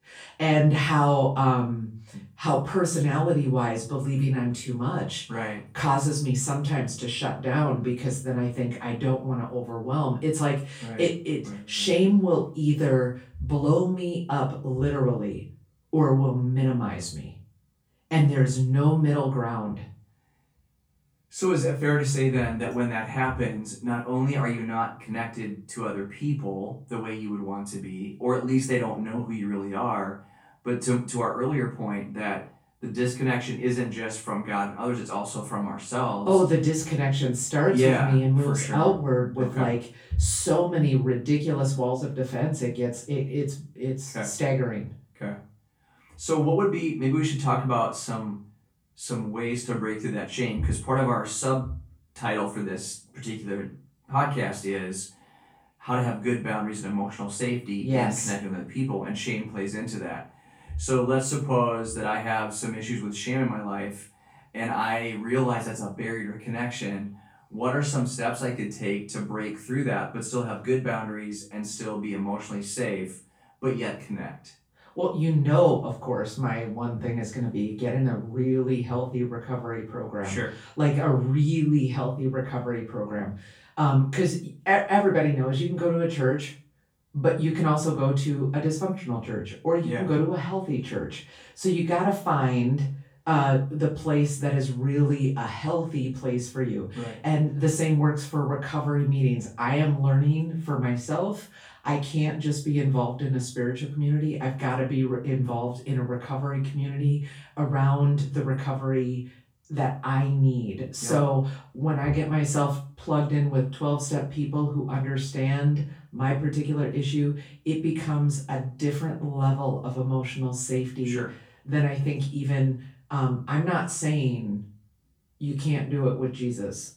and how um how personality wise believing i'm too much right. causes me sometimes to shut down because then i think i don't want to overwhelm it's like right. it it right, right. shame will either blow me up literally or will minimize me and there is no middle ground. So is it fair to say then that when that happens, not only are you not connected to other people the way you would want to be, or at least they don't know who you really are, but to, to our earlier point that the disconnection isn't just from God and others; it's also from ourselves. Oh, the disconnection starts yeah, with me and moves sure. outward with okay. like so many ridiculous walls of defense. It gets it, it's it's okay. staggering. Okay. So what would be maybe we should talk about some some ways to break through that shame because part of our subtitle for this particular podcast is how to have good boundaries and emotional safety yes. in connecting with other people and shame plays into that. So let's suppose that I have some issues with shame in my life and I realize that's a barrier to connection. What are some steps I could take to break through that but still have good boundaries and still be emotionally safe but yet connect? Well, you know, of course, my one thing is going to be get in a really healthy recovery program, sure. like a really healthy recovery program, because um, everybody knows you can go to a church, but you can also go to a dysfunctional church, or you yeah. can go to a healthy church. So you got to find. Uh, the place that is really a healthy place for you. Right. And the same works for recovery meetings. I am learning for myself. I can't just be involved in a spiritual community. I've got to be re- involved in a recovery community around the recovery that I need. Yep. So when I get myself plugged in with 12 step people who understand my particular issue, it becomes a different level of emotional safety sure. than I think even. Um, i'm not saying you can't do it with jesus